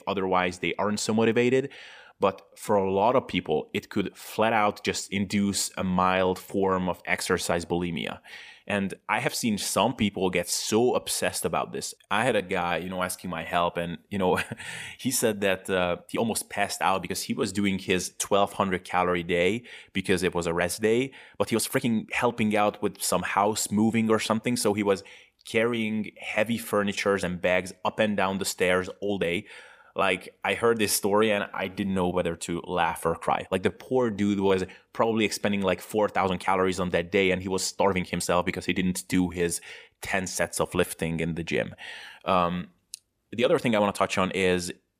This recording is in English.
otherwise they aren't so motivated. But for a lot of people, it could flat out just induce a mild form of exercise bulimia. And I have seen some people get so obsessed about this. I had a guy you know asking my help and you know he said that uh, he almost passed out because he was doing his 1,200 calorie day because it was a rest day, but he was freaking helping out with some house moving or something. So he was carrying heavy furnitures and bags up and down the stairs all day. Like, I heard this story and I didn't know whether to laugh or cry. Like, the poor dude was probably expending like 4,000 calories on that day and he was starving himself because he didn't do his 10 sets of lifting in the gym. Um, the other thing I wanna touch on is